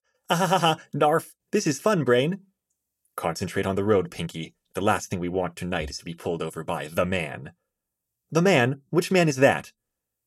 Narf. This is fun, Brain. Concentrate on the road, Pinky. The last thing we want tonight is to be pulled over by the man. The man? Which man is that?